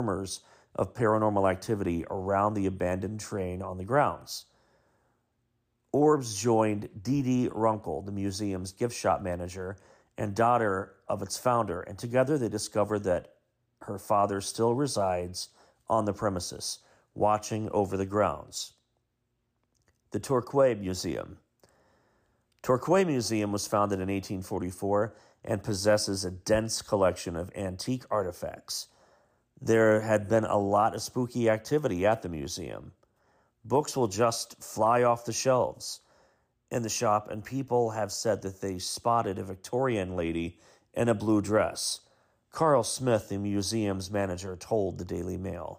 Of paranormal activity around the abandoned train on the grounds. Orbs joined Dee Dee Runkle, the museum's gift shop manager and daughter of its founder, and together they discovered that her father still resides on the premises, watching over the grounds. The Torquay Museum. Torquay Museum was founded in 1844 and possesses a dense collection of antique artifacts. There had been a lot of spooky activity at the museum. Books will just fly off the shelves in the shop, and people have said that they spotted a Victorian lady in a blue dress. Carl Smith, the museum's manager, told the Daily Mail.